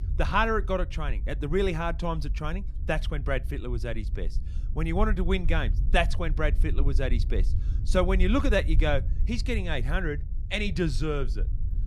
the harder it got at training, at the really hard times at training, that's when Brad Fittler was at his best. When you wanted to win games, that's when Brad Fittler was at his best. So when you look at that, you go, he's getting 800 and he deserves it.